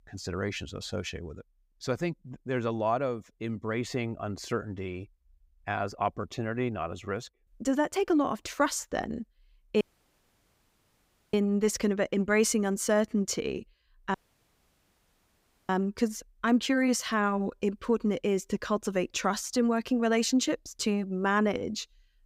considerations associated with it so i think there's a lot of embracing uncertainty as opportunity not as risk does that take a lot of trust then in this kind of embracing uncertainty um cuz i'm curious how important it is to cultivate trust in working relationships to manage